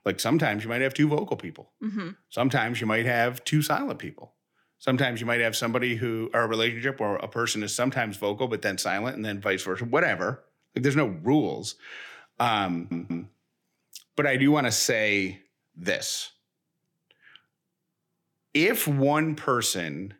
like sometimes you might have two vocal people mm-hmm. sometimes you might have two silent people sometimes you might have somebody who are a relationship where a person is sometimes vocal but then silent and then vice versa whatever like there's no rules um but i do want to say this if one person